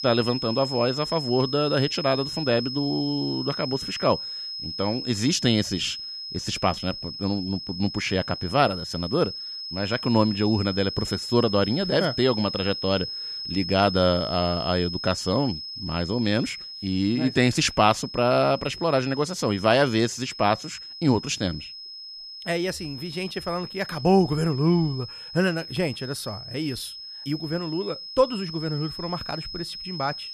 tá levantando a voz a favor da, da retirada do Fundeb do, do arcabouço fiscal. Então, existem esses. Esse espaço, né? Eu não, não, não puxei a capivara da senadora, mas já que o nome de urna dela é Professora Dorinha, deve é. ter alguma trajetória ligada à educação, mais ou menos, e, é. e tem esse espaço para explorar de negociação. E vai haver esses espaços em outros temas. É, e assim, vi gente falando que acabou o governo Lula. Gente, olha só, é isso. E o governo Lula, todos os governos Lula foram marcados por esse tipo de embate,